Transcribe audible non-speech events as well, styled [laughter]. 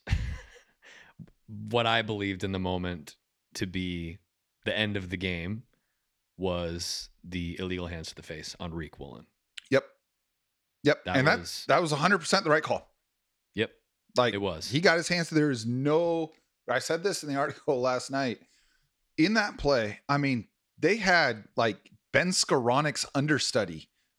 [laughs] what I believed in the moment to be the end of the game was the illegal hands to the face on reek Woolen. yep yep that and was, that, that was 100% the right call yep like it was he got his hands to, there is no i said this in the article last night in that play i mean they had like ben Skaronic's understudy